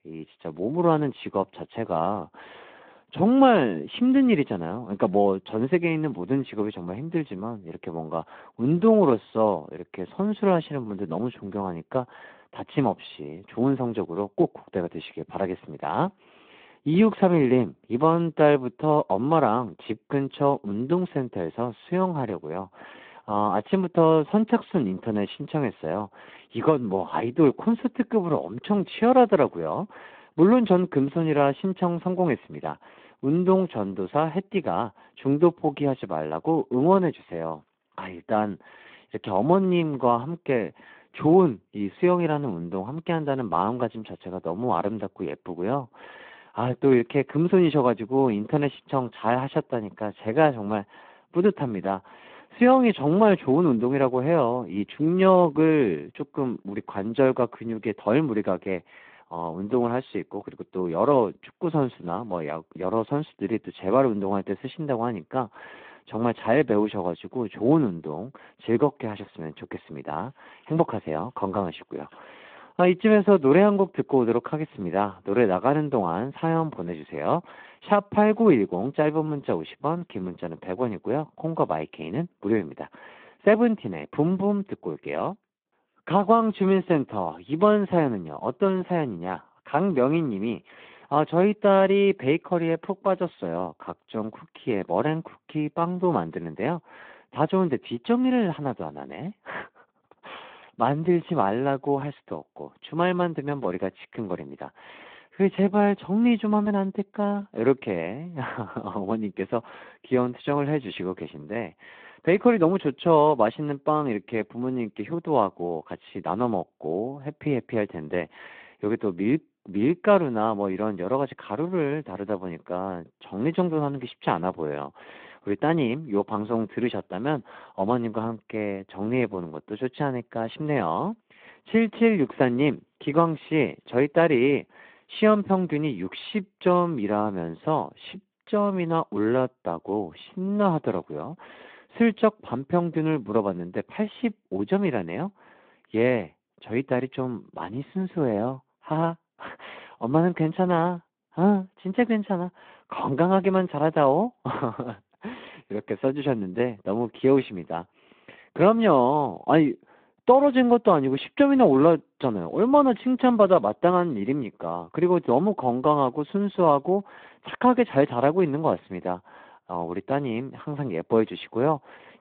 이, 진짜, 몸으로 하는 직업 자체가 정말 힘든 일이잖아요. 그러니까 뭐, 전 세계에 있는 모든 직업이 정말 힘들지만, 이렇게 뭔가, 운동으로서 이렇게 선수를 하시는 분들 너무 존경하니까, 다침없이 좋은 성적으로 꼭 국대가 되시길 바라겠습니다. 2631님, 이번 달부터 엄마랑 집 근처 운동센터에서 수영하려고요. 어, 아침부터 선착순 인터넷 신청했어요. 이건 뭐 아이돌 콘서트급으로 엄청 치열하더라고요. 물론 전 금손이라 신청 성공했습니다. 운동 전도사 햇띠가 중도 포기하지 말라고 응원해주세요. 아, 일단 이렇게 어머님과 함께 좋은 이 수영이라는 운동 함께 한다는 마음가짐 자체가 너무 아름답고 예쁘고요. 아, 또 이렇게 금손이셔가지고 인터넷 시청 잘 하셨다니까 제가 정말 뿌듯합니다. 수영이 정말 좋은 운동이라고 해요. 이 중력을 조금 우리 관절과 근육에 덜무리가게 어, 운동을 할수 있고 그리고 또 여러 축구선수나 뭐 여러 선수들이 또 재활 운동할 때 쓰신다고 하니까 정말 잘 배우셔가지고 좋은 운동 즐겁게 하셨으면 좋겠습니다. 행복하세요. 건강하시고요. 아, 이쯤에서 노래 한곡 듣고 오도록 하겠습니다. 노래 나가는 동안 사연 보내주세요. 샵8910, 짧은 문자 50원, 긴 문자는 100원이고요. 콩과 마이케이는 무료입니다. 세븐틴의 붐붐 듣고 올게요. 가광주민센터, 이번 사연은요, 어떤 사연이냐. 강명희 님이, 아, 저희 딸이 베이커리에 푹 빠졌어요. 각종 쿠키에 머랭쿠키 빵도 만드는데요. 다 좋은데 뒷정리를 하나도 안 하네. 만들지 말라고 할 수도 없고 주말만 되면 머리가 지끈거립니다. 그 제발 정리 좀 하면 안 될까? 이렇게 어머님께서 귀여운 투정을 해주시고 계신데 베이커리 너무 좋죠. 맛있는 빵 이렇게 부모님께 효도하고 같이 나눠 먹고 해피해피할 텐데 여기 또밀 밀가루나 뭐 이런 여러 가지 가루를 다루다 보니까 정리정돈 하는 게 쉽지 않아 보여요. 우리 따님, 요 방송 들으셨다면 어머님과 함께 정리해 보는 것도 좋지 않을까 싶네요. 7764님, 기광씨, 저희 딸이 시험 평균이 60점이라 면서 10점이나 올랐다고 신나하더라고요. 슬쩍 반평균을 물어봤는데 85점이라네요? 예, 저희 딸이 좀 많이 순수해요. 하하. 엄마는 괜찮아. 아, 진짜 괜찮아. 건강하게만 자라다오. 이렇게 써주셨는데 너무 귀여우십니다. 그럼요. 아니, 떨어진 것도 아니고 10점이나 올랐잖아요. 얼마나 칭찬받아 마땅한 일입니까? 그리고 너무 건강하고 순수하고 착하게 잘 자라고 있는 것 같습니다. 어, 우리 따님 항상 예뻐해 주시고요.